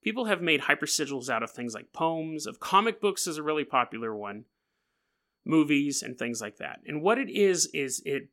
people have made hypersigils out of things like poems of comic books is a really popular one movies and things like that and what it is is it,